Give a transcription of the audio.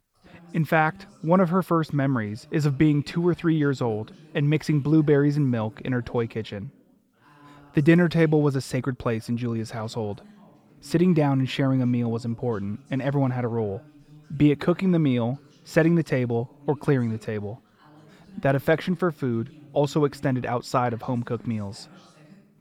In fact, one of her first memories is of being two or three years old and mixing blueberries and milk in her toy kitchen. The dinner table was a sacred place in Julia's household. Sitting down and sharing a meal was important, and everyone had a role, be it cooking the meal, setting the table, or clearing the table. That affection for food also extended outside of home cooked meals.